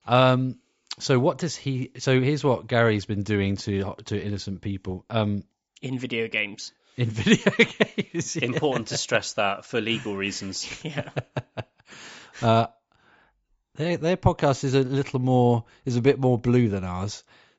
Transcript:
so what does he? So here's what Gary's been doing to to innocent people um, in video games. In video it's games. Important yeah. to stress that for legal reasons. yeah. Uh, their their podcast is a little more is a bit more blue than ours.